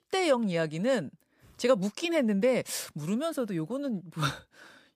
10대0 이야기는 제가 묻긴 했는데, 물으면서도 요거는 뭐.